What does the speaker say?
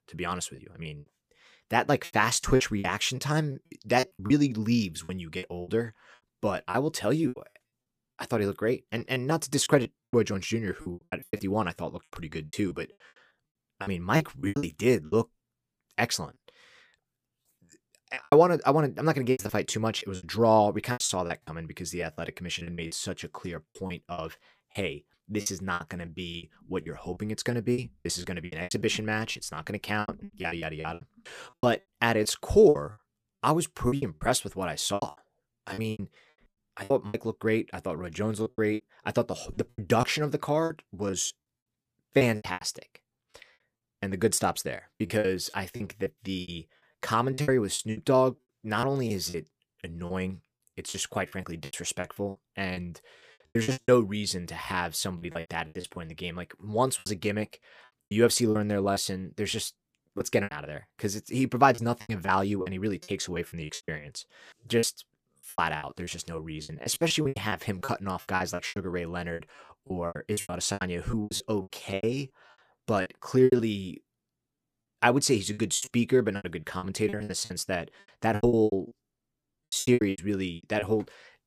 to be honest with you. I mean, that like fast twitch reaction time that really leaves when you get older, but I will tell you, I thought he looked great, and and not to discredit Roy Jones Jr., who at fifty one I thought looked pretty good too. But I mean, Mike really did look excellent. I wanted, I wanted, I'm not gonna get into the fight too much. It was a draw. We kind of saw that coming because the athletic commission had made such a clear point of, hey. This is not going to be what you're hoping it's going to be. This is going to be an exhibition match. It's not going to count. Yada yada yada. But at its core, I was pretty impressed with what I saw. I mean, I thought Mike looked great. I thought Rod Jones looked great. I thought the the production of the card was fantastic. And the good stops there because I think that the commentary with Snoop Dogg not only is it annoying, it's just quite frankly disrespectful and. There's just no reason to have somebody like that at this point in the game. Like, once was a gimmick. The UFC learned their lesson. There's just, let's get him out of there. Because he provides nothing of value and he really takes away from the experience. Just flat out, there's just no reason. Especially when you have him cutting off guys like Sugar Ray Leonard or Israel Adesanya, who was okay, but clearly, I would say he's a good speaker, but not a good commentator in the sense that that whole series really, that whole.